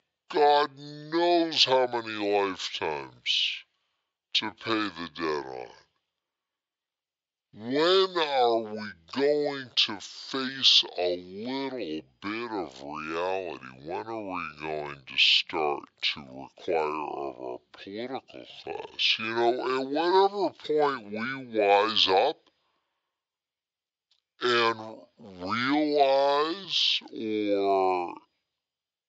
God knows how many lifetimes to pay the debt on? When are we going to face a little bit of reality? When are we going to start to require of our political class? You know, at whatever point we wise up, and realize or